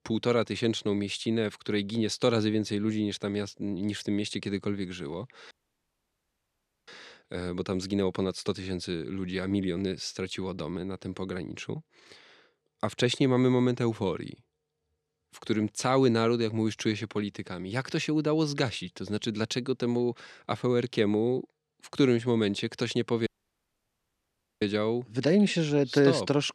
półtora tysięczną mieścinę w której ginie 100 razy więcej ludzi niż, miast- niż w tym mieście kiedykolwiek żyło bo tam zginęło ponad 100 tysięcy ludzi, a miliony straciło domy na tym pograniczu. A wcześniej mamy moment euforii, w którym cały naród, jak mówisz, czuje się politykami. Jak to się udało zgasić? To znaczy, dlaczego temu AFR-kiemu w którymś momencie ktoś nie powiedział? Wydaje mi się, że to stop. jest